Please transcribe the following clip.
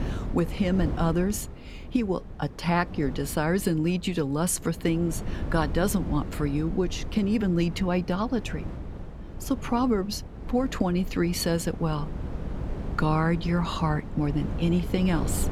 with him and others. He will attack your desires and lead you to lust for things God doesn't want for you, which can even lead to idolatry. So Proverbs 4:23 says it well, "Guard your heart more than anything else,